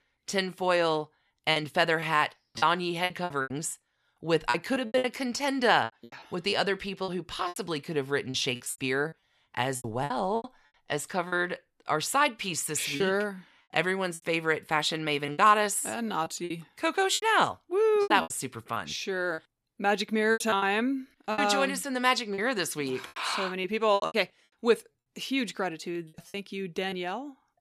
tinfoil and feather hat Donny head coverings. With I could have been a contender yeah. with the other people who possibly could have written Shakespeare as well as covered our side piece this year. Sure. Everyone's favorite fashion maven goddess. And Nazi. Coco Chanel. Woo. That was super fun. Sure. Magic mirror time. Who joined um, us in the magic mirror this week? So many people. Okay. With huge gratitude. Thank you, Danielle.